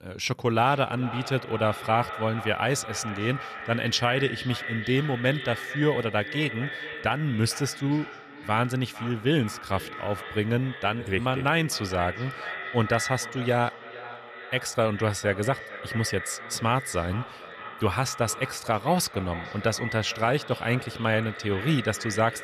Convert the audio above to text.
Schokolade anbietet oder fragt, wollen wir Eis essen gehen, dann entscheide ich mich in dem Moment dafür oder dagegen, dann müsstest du wahnsinnig viel Willenskraft aufbringen, dann Richtig. immer Nein zu sagen. Und das hast du ja extra, und du hast ja gesagt, ich muss jetzt smart sein. Du hast das extra rausgenommen. Und das unterstreicht doch eigentlich meine Theorie, dass du